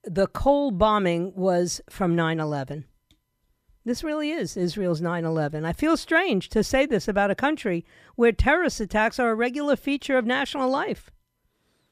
the coal bombing was from 9 11. This really is Israel's 9 11. I feel strange to say this about a country where terrorist attacks are a regular feature of national life